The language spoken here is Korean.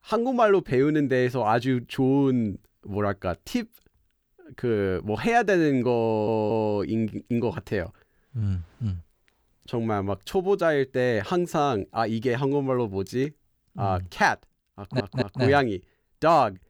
한국말로 배우는 데에서 아주 좋은 뭐랄까? 팁그뭐 해야 되는 거인 것 같아요. 음, 음. 정말 막 초보자일 때 항상 아 이게 한국말로 뭐지? Uh, c 캣아 uh, 네. 고양이 d o